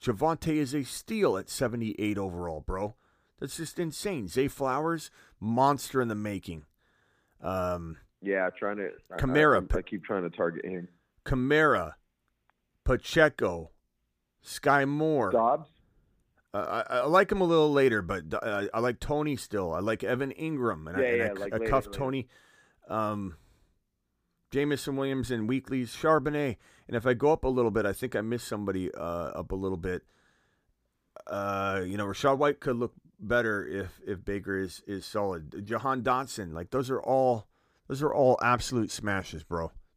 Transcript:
Javante is a steal at seventy eight overall, bro. It's just insane. Zay Flowers, monster in the making. Um, yeah, I'm trying, to, I'm Kimera, trying to. I keep trying to target him. Camara, Pacheco, Sky Moore, Dobbs. Uh, I, I like him a little later, but uh, I like Tony still. I like Evan Ingram, and yeah, I, yeah, I, I, like I cuff Tony. Um, Jamison Williams and Weekleys, Charbonnet, and if I go up a little bit, I think I miss somebody uh, up a little bit. Uh, you know, Rashad White could look. Better if if Baker is is solid. Jahan Dotson, like those are all those are all absolute smashes, bro.